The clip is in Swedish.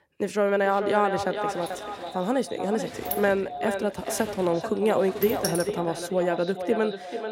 Jag, jag har aldrig känt liksom att fan, han är snygg, han är sexig. Men efter att ha sett honom sjunga, och det är inte heller för att han var så jävla duktig, men